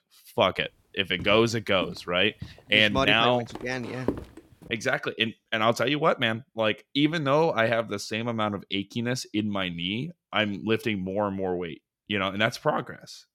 fuck it. If it goes, it goes. Right. And smart now, much again, yeah. Exactly. And, and I'll tell you what, man, like, even though I have the same amount of achiness in my knee, I'm lifting more and more weight, you know, and that's progress.